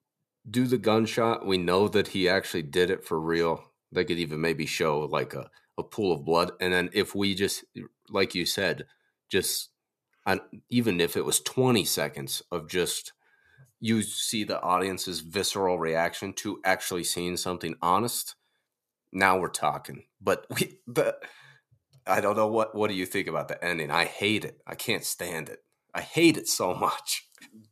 do the gunshot. We know that he actually did it for real. They could even maybe show, like, a, a pool of blood. And then if we just, like you said, just and even if it was 20 seconds of just you see the audience's visceral reaction to actually seeing something honest now we're talking but we the i don't know what what do you think about the ending i hate it i can't stand it i hate it so much